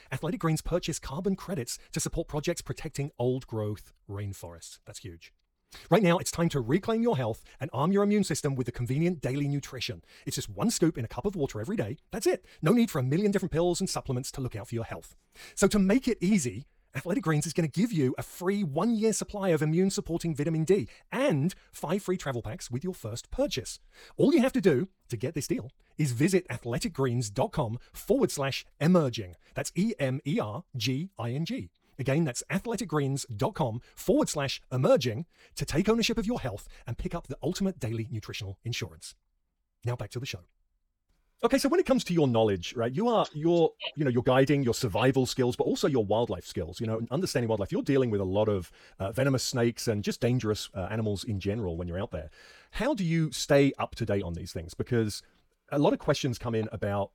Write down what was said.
Athletic Greens purchased carbon credits to support projects protecting old growth rainforests. That's huge. Right now, it's time to reclaim your health and arm your immune system with the convenient daily nutrition. It's just one scoop in a cup of water every day. That's it. No need for a million different pills and supplements to look out for your health. So, to make it easy, Athletic Greens is going to give you a free one year supply of immune supporting vitamin D and five free travel packs with your first purchase. All you have to do to get this deal is visit athleticgreens.com forward slash emerging. That's E M E R G I N G. Again, that's athleticgreens.com forward slash emerging to take ownership of your health and pick up the ultimate daily nutritional insurance. Now back to the show. Okay, so when it comes to your knowledge, right? You are your, you know, you're guiding your survival skills but also your wildlife skills, you know, understanding wildlife. You're dealing with a lot of uh, venomous snakes and just dangerous uh, animals in general when you're out there. How do you stay up to date on these things because a lot of questions come in about